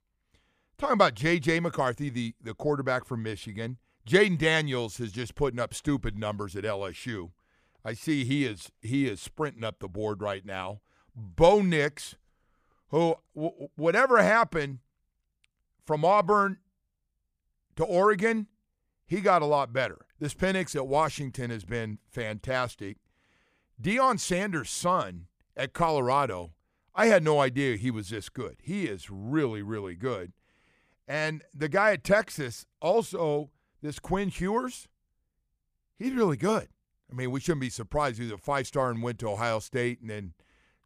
Talking about J.J. McCarthy, the, the quarterback from Michigan. Jaden Daniels is just putting up stupid numbers at LSU. I see he is, he is sprinting up the board right now. Bo Nix, who, whatever happened from Auburn to Oregon, he got a lot better. This Penix at Washington has been fantastic. Deion Sanders' son at Colorado, I had no idea he was this good. He is really, really good and the guy at texas also this quinn hewers he's really good i mean we shouldn't be surprised he was a five-star and went to ohio state and then